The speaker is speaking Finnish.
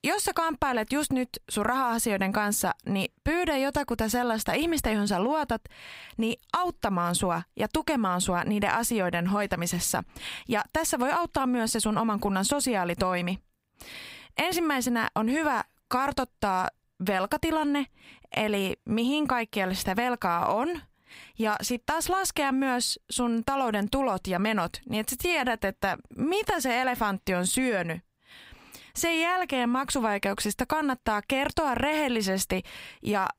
jos sä kamppailet just nyt sun raha-asioiden kanssa, niin pyydä jotakuta sellaista ihmistä, johon sä luotat, niin auttamaan sua ja tukemaan sua niiden asioiden hoitamisessa. Ja tässä voi auttaa myös se sun oman kunnan sosiaalitoimi. Ensimmäisenä on hyvä kartottaa velkatilanne, eli mihin kaikkialle sitä velkaa on. Ja sitten taas laskea myös sun talouden tulot ja menot, niin että sä tiedät, että mitä se elefantti on syönyt sen jälkeen maksuvaikeuksista kannattaa kertoa rehellisesti ja